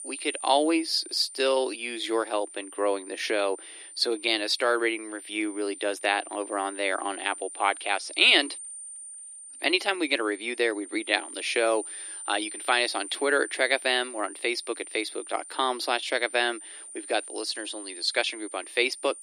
we could always still use your help in growing the show. So again, a star rating review really does that over on there on Apple Podcasts. And anytime we get a review there, we'd read down the show. Uh, you can find us on twitter at trekfm We're on facebook at facebook.com slash trekfm we've got the listeners only discussion group on facebook